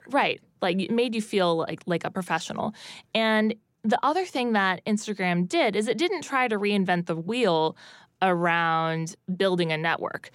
right? Like it made you feel like like a professional. And the other thing that Instagram did is it didn't try to reinvent the wheel. Around building a network.